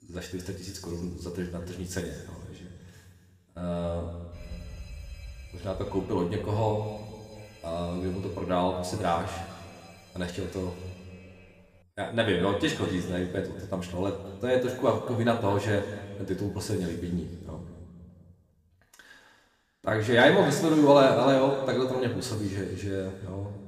za 400 000 korun na tržní ceně. takže, možná to koupil od někoho, a mu to prodal, prostě dráž a nechtěl to. Já nevím, jo, těžko říct, nevím, jak to tam šlo, ale to je trošku jako vina toho, že ten titul je prostě nelikvidní. likvidní. Takže já je moc nesleduju, ale, ale jo, takhle to na mě působí, že, že no,